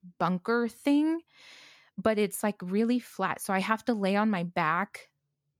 bunker thing but it's like really flat so i have to lay on my back